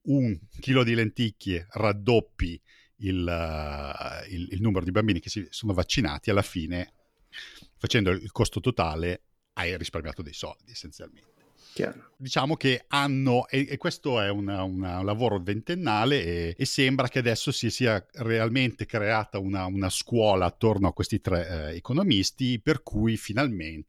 un chilo di lenticchie raddoppi il, uh, il, il numero di bambini che si sono vaccinati, alla fine, facendo il costo totale, hai risparmiato dei soldi essenzialmente. Chiaro. Diciamo che hanno e, e questo è una, una, un lavoro ventennale e, e sembra che adesso si sia realmente creata una, una scuola attorno a questi tre eh, economisti, per cui